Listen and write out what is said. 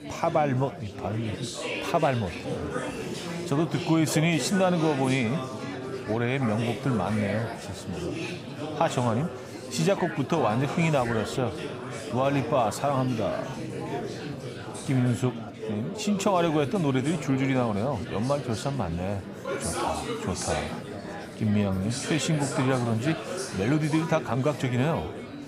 팝알못. 발음이 힘다 팝알못. 예. 저도 듣고 있으니 신나는 거 보니 올해의 명곡들 많네요. 하습니다하정아님 시작곡부터 완전 흥이 나버렸어요. 두알리빠, 사랑합니다. 김윤숙님, 신청하려고 했던 노래들이 줄줄이 나오네요. 연말 결산 맞네 좋다, 좋다. 김미양님, 최신곡들이라 그런지 멜로디들이 다 감각적이네요.